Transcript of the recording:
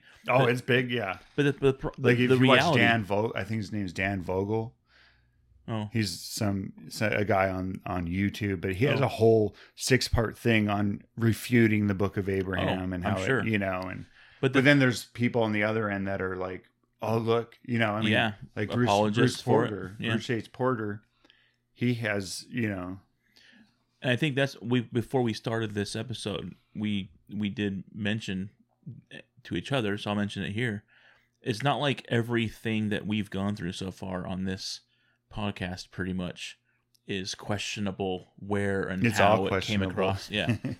oh but, it's big yeah. But the, the like if, the if you reality. watch Dan Vogel, I think his name is Dan Vogel. Oh, he's some a guy on on YouTube, but he oh. has a whole six part thing on refuting the Book of Abraham oh, and how I'm sure. It, you know and. But, the, but then there's people on the other end that are like, "Oh, look, you know, I mean, yeah. like Bruce, Bruce Porter, for yeah. Bruce Yates Porter, he has, you know." And I think that's we before we started this episode, we we did mention to each other. So I'll mention it here. It's not like everything that we've gone through so far on this podcast, pretty much, is questionable where and it's how all it came across. Yeah,